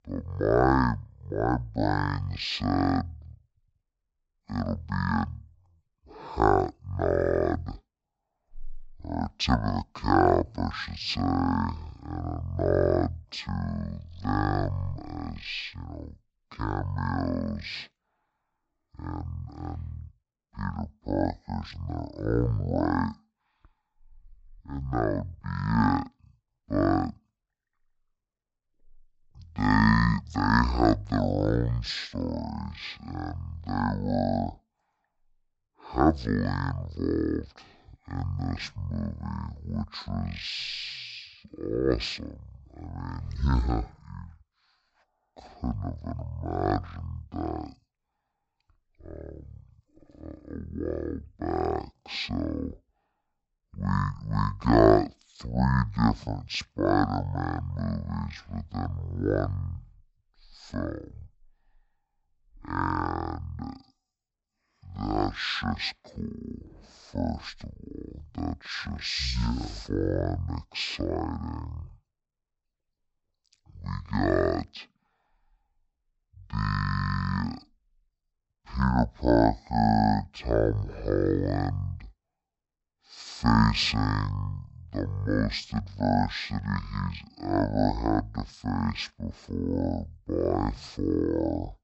but my my brain said it'll be a hat nod or tip of the cap, I should say, and a nod to them as you know cameos, and and Peter Parkers in their own right, and that would be it. But they they had their own stories and they were heavily involved in this movie, which was awesome. I mean, yeah. you, you couldn't have imagined that um, a, a while back. So we we got three different Spider-Man movies within one film, and that's just cool first of all that's just yeah. fun exciting we got the peter parker tom holland facing the most adversity he's ever had to face before by far